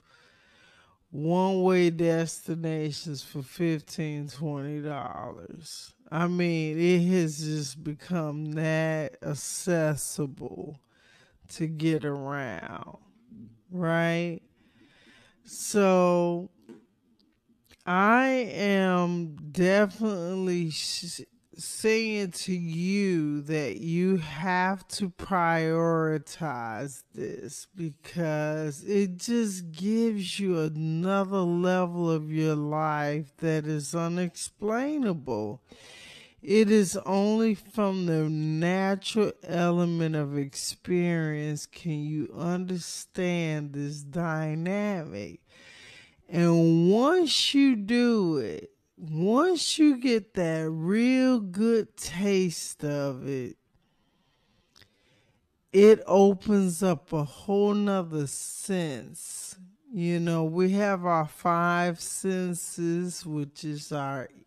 one way destinations for 15, $20. I mean, it has just become that accessible to get around. Right. So, I am definitely saying to you that you have to prioritize this because it just gives you another level of your life that is unexplainable. It is only from the natural element of experience can you understand this dynamic. And once you do it, once you get that real good taste of it, it opens up a whole another sense. You know, we have our five senses, which is our,